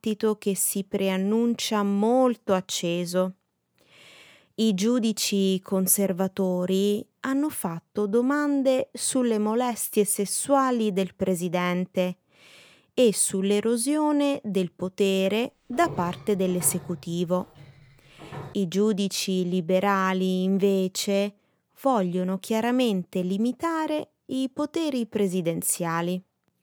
che si preannuncia molto acceso. I giudici conservatori hanno fatto domande sulle molestie sessuali del presidente e sull'erosione del potere da parte dell'esecutivo. I giudici liberali, invece, vogliono chiaramente limitare i poteri presidenziali.